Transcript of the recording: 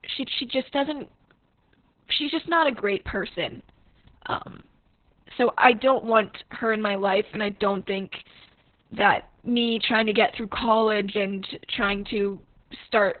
she just doesn't she's just not a great person. Um so I don't want her in my life and I don't think that me trying to get through college and trying to start